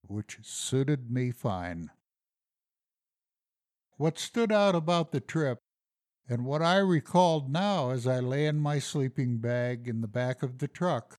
which suited me fine. What stood out about the trip. And what I recalled now as I lay in my sleeping bag in the back of the truck